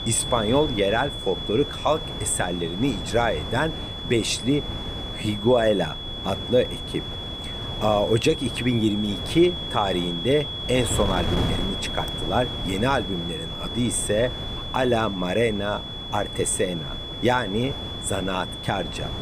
İspanyol yerel folklorik halk eserlerini icra eden Beşli Higuela adlı ekip. Ocak 2022 tarihinde en son albümlerini çıkarttılar. Yeni albümlerin adı ise Ala Marena Artesena yani zanaatkarca